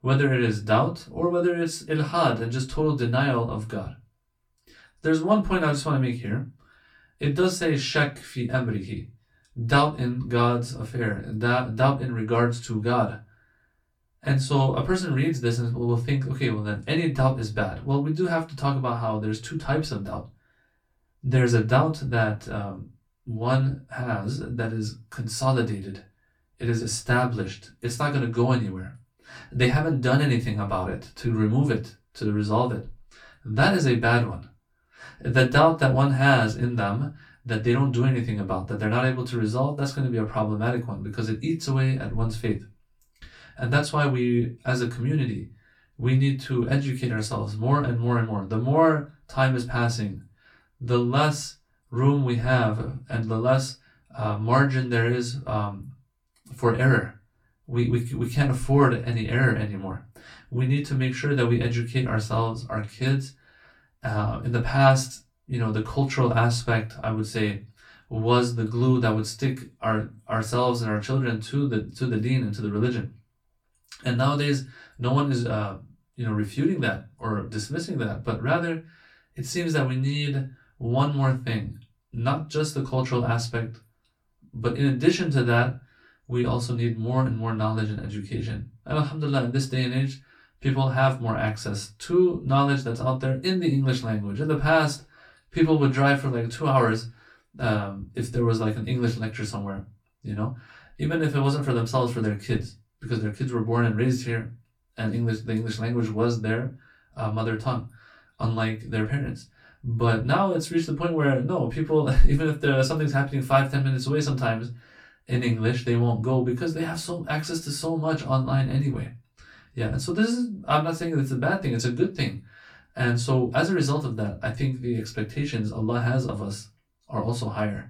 whether it is doubt or whether it's ilhad and just total denial of god there's one point i just want to make here it does say Shak fi amrihi. Doubt in God's affair, doubt in regards to God. And so a person reads this and will think, okay, well, then any doubt is bad. Well, we do have to talk about how there's two types of doubt. There's a doubt that um, one has that is consolidated, it is established, it's not going to go anywhere. They haven't done anything about it to remove it, to resolve it. That is a bad one. The doubt that one has in them. That they don't do anything about, that they're not able to resolve, that's going to be a problematic one because it eats away at one's faith. And that's why we, as a community, we need to educate ourselves more and more and more. The more time is passing, the less room we have and the less uh, margin there is um, for error. We, we, we can't afford any error anymore. We need to make sure that we educate ourselves, our kids. Uh, in the past, you know the cultural aspect i would say was the glue that would stick our ourselves and our children to the, to the deen and to the religion and nowadays no one is uh, you know refuting that or dismissing that but rather it seems that we need one more thing not just the cultural aspect but in addition to that we also need more and more knowledge and education and alhamdulillah in this day and age people have more access to knowledge that's out there in the english language in the past People would drive for like two hours um, if there was like an English lecture somewhere, you know, even if it wasn't for themselves, for their kids, because their kids were born and raised here and English, the English language was their uh, mother tongue, unlike their parents. But now it's reached the point where, no, people, even if there, something's happening five, ten minutes away, sometimes in English, they won't go because they have so access to so much online anyway. Yeah. And so this is, I'm not saying it's a bad thing. It's a good thing. And so, as a result of that, I think the expectations Allah has of us are also higher.